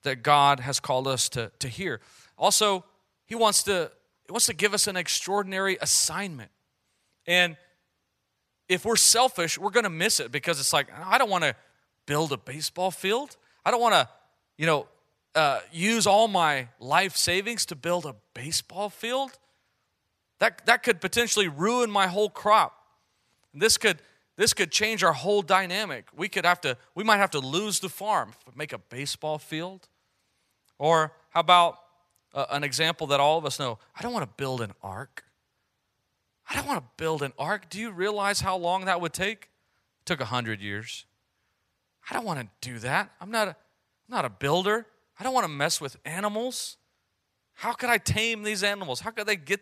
that god has called us to, to hear also he wants to He wants to give us an extraordinary assignment and if we're selfish we're going to miss it because it's like i don't want to build a baseball field i don't want to you know uh, use all my life savings to build a baseball field that, that could potentially ruin my whole crop. This could, this could change our whole dynamic. We could have to, we might have to lose the farm, make a baseball field. Or, how about a, an example that all of us know? I don't want to build an ark. I don't want to build an ark. Do you realize how long that would take? It took 100 years. I don't want to do that. I'm not a, I'm not a builder, I don't want to mess with animals. How could I tame these animals? How could they get